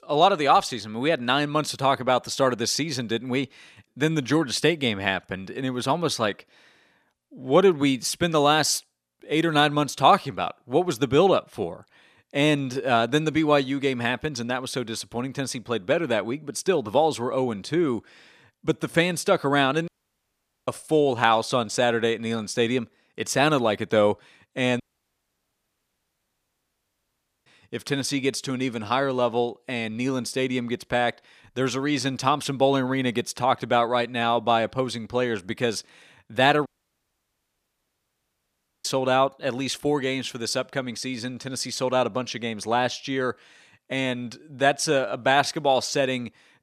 a lot of the offseason, We had nine months to talk about the start of this season, didn't we? Then the Georgia State game happened, and it was almost like. What did we spend the last eight or nine months talking about? What was the buildup for? And uh, then the BYU game happens, and that was so disappointing. Tennessee played better that week, but still, the Vols were 0-2. But the fans stuck around, and, a full house on Saturday at Neyland Stadium. It sounded like it, though. And if Tennessee gets to an even higher level and Neyland Stadium gets packed. There's a reason Thompson Bowling Arena gets talked about right now by opposing players, because... That arena sold out at least four games for this upcoming season. Tennessee sold out a bunch of games last year, and that's a, a basketball setting